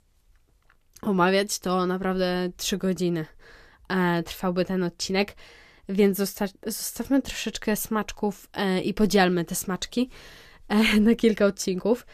omawiać, to naprawdę trzy godziny e, trwałby ten odcinek. Więc zostawmy troszeczkę smaczków e, i podzielmy te smaczki e, na kilka odcinków.